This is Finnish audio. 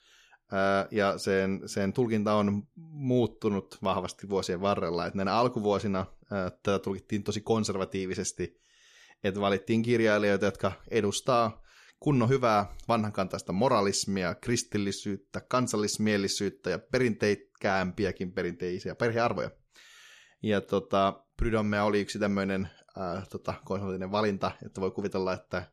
ja sen, sen tulkinta on muuttunut vahvasti vuosien varrella. Et näinä alkuvuosina tätä tulkittiin tosi konservatiivisesti, että valittiin kirjailijoita, jotka edustaa kunno hyvää vanhankantaista moralismia, kristillisyyttä, kansallismielisyyttä ja perinteikäämpiäkin perinteisiä perhearvoja. Ja tota, Brydomme oli yksi tämmöinen äh, tota, konservatiivinen valinta, että voi kuvitella, että